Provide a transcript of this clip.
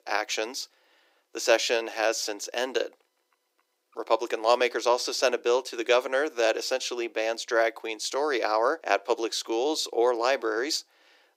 actions. The session has since ended. Republican lawmakers also sent a bill to the governor that essentially bans drag queen story hour at public schools or libraries.